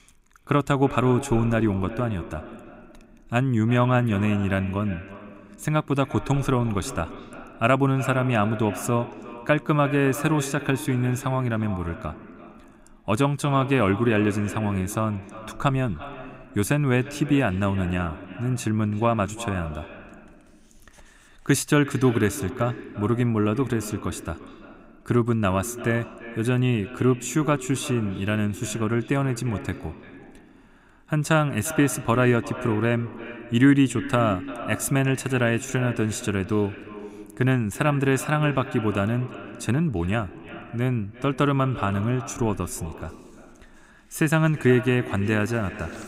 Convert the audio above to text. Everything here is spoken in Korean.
그렇다고 바로 좋은 날이 온 것도 아니었다. 안 유명한 연예인이란 건 생각보다 고통스러운 것이다. 알아보는 사람이 아무도 없어 깔끔하게 새로 시작할 수 있는 상황이라면 모를까. 어정쩡하게 얼굴이 알려진 상황에선 툭하면 요샌 왜 tv에 안 나오느냐는 질문과 마주쳐야 한다. 그 시절 그도 그랬을까? 모르긴 몰라도 그랬을 것이다. 그룹은 나왔을 때 여전히 그룹 슈가 출신이라는 수식어를 떼어내지 못했고 한창 SBS 버라이어티 프로그램 일요일이 좋다 엑스맨을 찾아라에 출연하던 시절에도 그는 사람들의 사랑을 받기보다는 '쟤는 뭐냐'는 떨떠름한 반응을 주로 얻었으니까 세상은 그에게 관대하지 않았다.